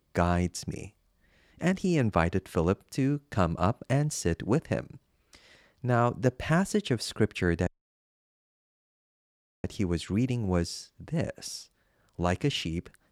guides me? And he invited Philip to come up and sit with him. Now, the passage of scripture that he was reading was this. Like a sheep,